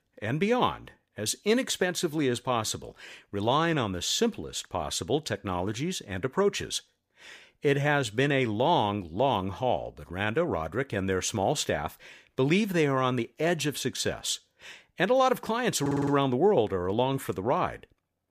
and beyond as inexpensively as possible, relying on the simplest possible technologies and approaches. It has been a long, long haul, but Randa, Roderick, and their small staff believe they are on the edge of success, and a lot of clients around the world are along for the ride.